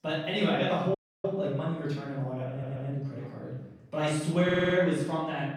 But anyway, I got the whole like money return and all I got and a new credit card. But I swear it was from that